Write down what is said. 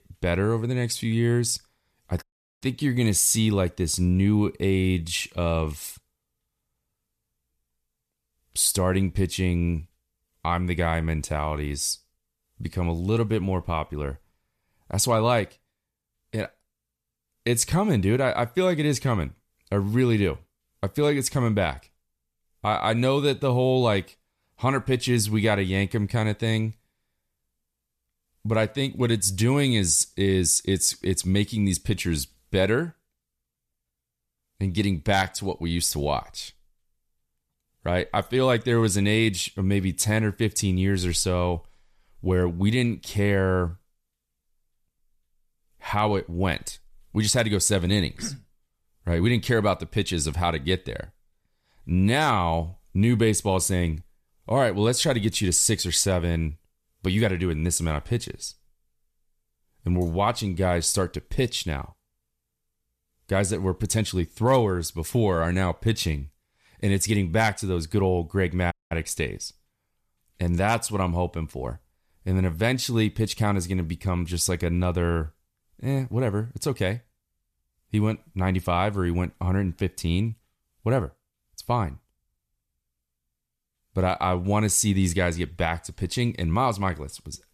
better over the next few years I think you're going to see like this new age of starting pitching, I'm the guy mentalities become a little bit more popular. That's why I like it. It's coming, dude. I feel like it is coming. I really do. I feel like it's coming back. I know that the whole like 100 pitches, we got to yank him kind of thing. But I think what it's doing is is it's, it's making these pitchers better and getting back to what we used to watch. right? I feel like there was an age of maybe 10 or 15 years or so where we didn't care how it went. We just had to go seven innings, right? We didn't care about the pitches of how to get there. Now, new baseball is saying, all right, well, let's try to get you to six or seven. But you got to do it in this amount of pitches. And we're watching guys start to pitch now. Guys that were potentially throwers before are now pitching. And it's getting back to those good old Greg Maddox days. And that's what I'm hoping for. And then eventually pitch count is going to become just like another, eh, whatever. It's okay. He went 95 or he went 115. Whatever. It's fine. But I, I want to see these guys get back to pitching. And Miles Michaelis was